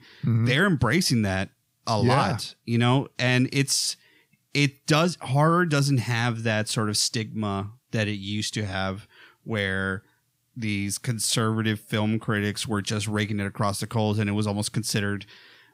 They're embracing that a yeah. lot, you know? And it's. It does horror doesn't have that sort of stigma that it used to have, where these conservative film critics were just raking it across the coals, and it was almost considered